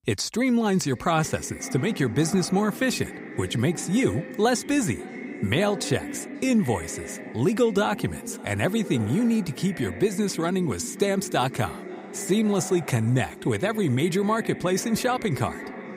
It streamlines your processes to make your business more efficient, which makes you less busy. Mail checks, invoices, legal documents, and everything you need to keep your business running with Stamps.com seamlessly connect with every major marketplace and shopping cart.